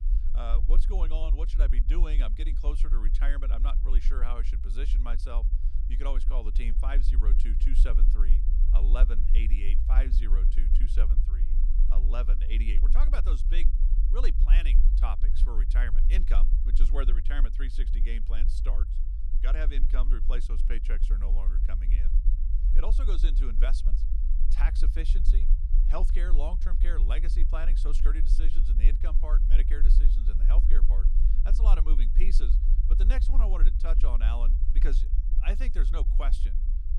what's going on? What should I be doing? I'm getting closer to retirement. I'm not really sure how I should position myself. You can always call the team, 502-273-1188, 502 502-273. 273 1188. We're talking about those big, really planning topics for retirement income, which is where the Retirement 360 game plan starts. Got to have income to replace those paychecks that are no longer coming in. It also goes into investments, tax efficiency, health care, long term care, legacy planning, social security decisions in the income part, Medicare decisions and the healthcare part. That's a lot of moving pieces. But the next one I wanted to touch on, Alan, because I think there's no question